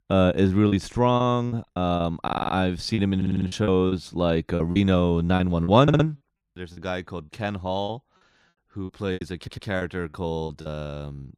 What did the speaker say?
uh, is really strong. Um, I've seen him in shows like uh, Reno 911. There's a guy called Ken Hall, who plays a character called um,